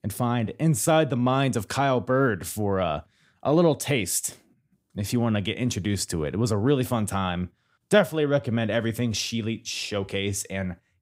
and find inside the mind of kyle bird for uh, a little taste if you want to get introduced to it it was a really fun time Definitely recommend everything sheelite Showcase and